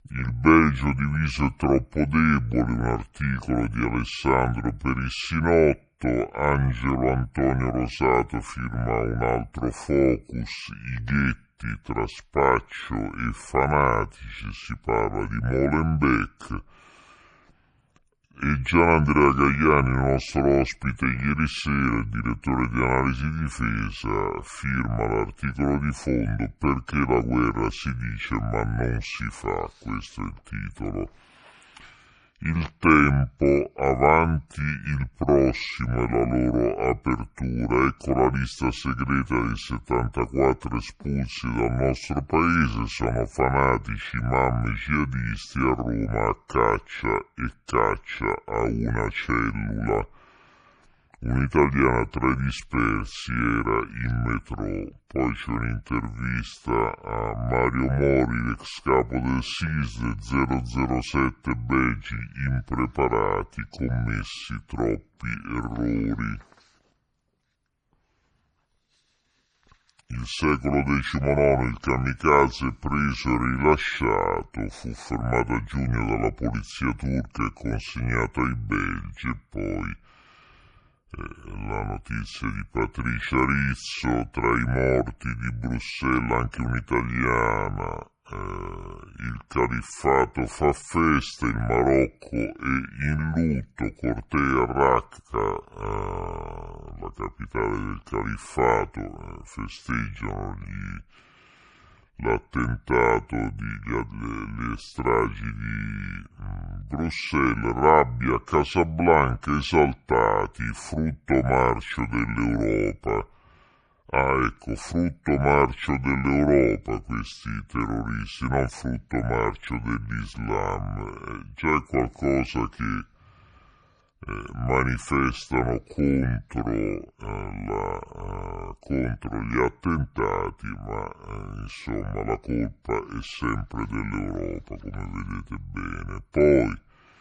Il Belgio diviso è troppo debole, un articolo di Alessandro Perissinotto, Angelo Antonio Rosato firma un altro focus, i ghetti tra spaccio e fanatici, si parla di Molenbeek, e Gian Andrea Gagliani, il nostro ospite ieri sera, il direttore di analisi e difesa, firma l'articolo di fondo, perché la guerra si dice ma non si fa, questo è il titolo. Il tempo avanti il prossimo e la loro apertura. Ecco la lista segreta dei 74 espulsi dal nostro paese. Sono fanatici, mamme jihadisti a Roma a caccia e caccia a una cellula. Un'italiana tra i dispersi era in metro. Poi c'è un'intervista a Mario Mori, ex capo del SISD 007, Beggi, impreparati, commessi troppi errori. Il secolo XIX il Kamikaze preso e rilasciato. Fu fermato a giugno dalla polizia turca e consegnato ai Belgi. E Poi eh, la notizia di Patricia Rizzo, Tra i morti di Bruxelles, anche un'italiana. Eh, il califfato fa festa. Il Marocco è in lutto. Cortei a Racca, eh, la capitale del califfato, eh, festeggiano gli, l'attentato di le stragi di mh, Bruxelles. Rabbia, Casablanca esaltati, frutto marcio dell'Europa. Ah, ecco, frutto marcio dell'Europa, questi terroristi, non frutto marcio dell'Islam. Eh, già è qualcosa che eh, manifestano contro, eh, la, eh, contro gli attentati, ma eh, insomma la colpa è sempre dell'Europa, come vedete bene. Poi